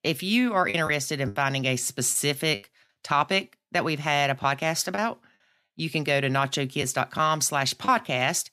if you are interested in finding a specific topic that we've had a podcast about, you can go to nachokids.com slash podcast